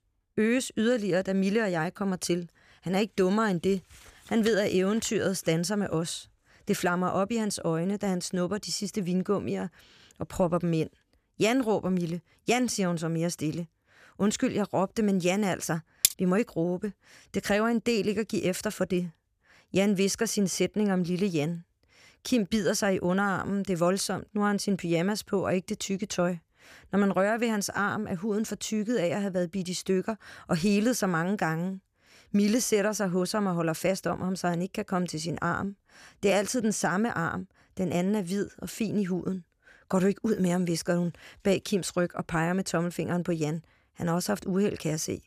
øges yderligere, da Mille og jeg kommer til. Han er ikke dummere end det. Han ved, at eventyret stanser med os. Det flammer op i hans øjne, da han snupper de sidste vingummier og propper dem ind. Jan råber Mille. Jan, siger hun så mere stille. Undskyld, jeg råbte, men Jan altså. Vi må ikke råbe. Det kræver en del ikke at give efter for det. Jan visker sin sætning om lille Jan. Kim bider sig i underarmen. Det er voldsomt. Nu har han sin pyjamas på og ikke det tykke tøj. Når man rører ved hans arm, er huden for tykket af at have været bidt i stykker og helet så mange gange. Mille sætter sig hos ham og holder fast om ham, så han ikke kan komme til sin arm. Det er altid den samme arm. Den anden er hvid og fin i huden. Går du ikke ud med ham, visker hun bag Kims ryg og peger med tommelfingeren på Jan. Han har også haft uheld, kan jeg se.